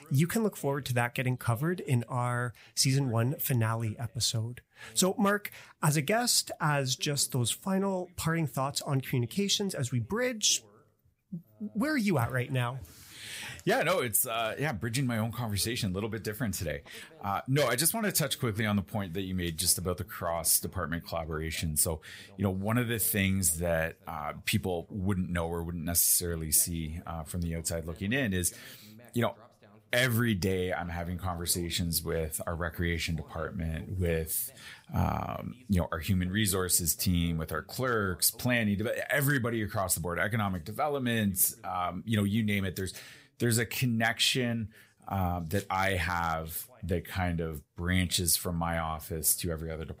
you can look forward to that getting covered in our season one finale episode. So, Mark, as a guest, as just those final parting thoughts on communications as we bridge. Where are you at right now? Yeah, no, it's uh yeah, bridging my own conversation a little bit different today. Uh, no, I just want to touch quickly on the point that you made just about the cross department collaboration. So, you know, one of the things that uh, people wouldn't know or wouldn't necessarily see uh, from the outside looking in is, you know. Every day, I'm having conversations with our recreation department, with um, you know our human resources team, with our clerks, planning everybody across the board, economic development, um, you know, you name it. There's there's a connection um, that I have that kind of branches from my office to every other